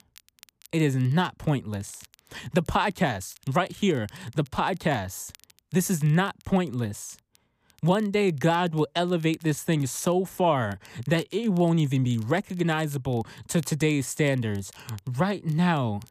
it is not pointless. The podcast, right here, the podcast, this is not pointless. One day God will elevate this thing so far that it won't even be recognizable to today's standards. Right now,